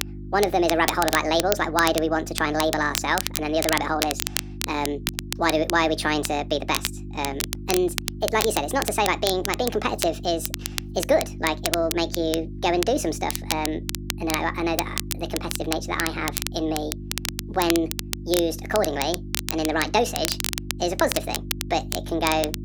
one of them is a rabbit hole of like labels like why do we want to try and label ourselves and then the other rabbit hole is um why do we, why are we trying to be the best um and it, like you said, it's not to say like being like being competitive is is good. Like it will make you go and do some stuff. Um, and then I, I know that the competitive nature that I have in me, when used accordingly and in the right dosage, is a positive thing. But it can go